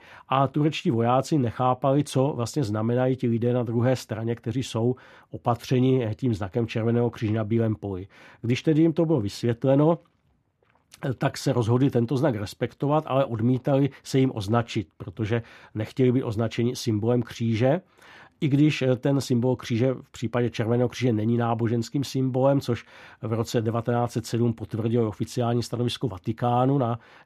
a turečtí vojáci nechápali, co vlastně znamenají ti lidé na druhé straně, kteří jsou opatřeni tím znakem červeného na bílém poli. Když tedy jim to bylo vysvětleno, tak se rozhodli tento znak respektovat, ale odmítali se jim označit, protože nechtěli být označeni symbolem kříže. I když ten symbol kříže v případě Červeného kříže není náboženským symbolem, což v roce 1907 potvrdilo oficiální stanovisko Vatikánu na